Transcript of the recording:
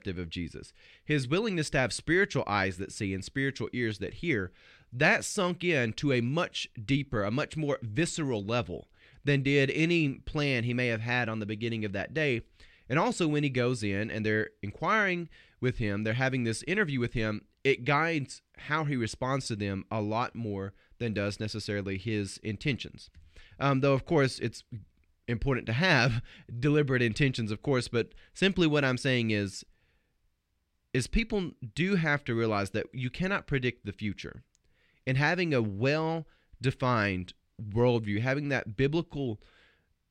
of Jesus, his willingness to have spiritual eyes that see and spiritual ears that hear that sunk in to a much deeper, a much more visceral level than did any plan he may have had on the beginning of that day. and also when he goes in and they're inquiring with him, they're having this interview with him, it guides how he responds to them a lot more than does necessarily his intentions. Um, though, of course, it's important to have deliberate intentions, of course, but simply what i'm saying is, is people do have to realize that you cannot predict the future and having a well-defined worldview having that biblical